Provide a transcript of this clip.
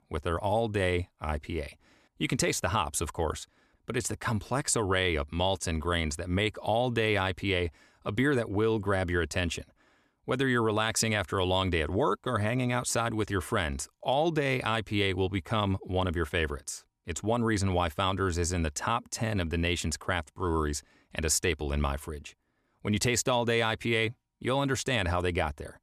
with their All Day IPA. You can taste the hops, of course, but it's the complex array of malts and grains that make All Day IPA a beer that will grab your attention. Whether you're relaxing after a long day at work or hanging outside with your friends, All Day IPA will become one of your favorites. It's one reason why Founders is in the top 10 of the nation's craft breweries and a staple in my fridge. When you taste All Day IPA, you'll understand how they got there.